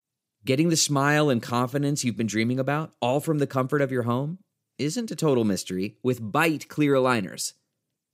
getting the smile and confidence you've been dreaming about all from the comfort of your home isn't a total mystery with bite clear aligners